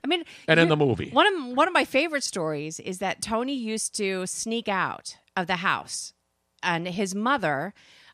I mean, and you, in the movie. One of, one of my favorite stories is that Tony used to sneak out of the house, and his mother,